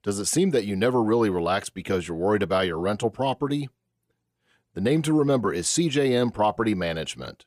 Does it seem that you never really relax because you're worried about your rental property? The name to remember is CJM Property Management.